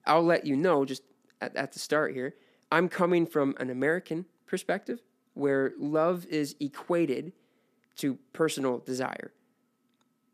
i 'll let you know just at, at the start here i 'm coming from an American perspective where love is equated to personal desire.